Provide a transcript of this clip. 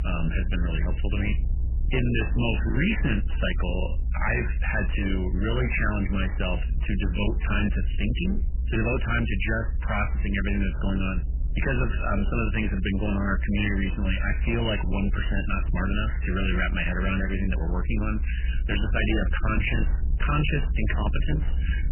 um, has been really helpful to me. In this most recent cycle, I've had to really challenge myself to devote time to thinking, to devote time to just processing everything that's going on because of um, some of the things that have been going on in our community recently i feel like 1% not smart enough to really wrap my head around everything that we're working on there's this idea of conscious conscious incompetence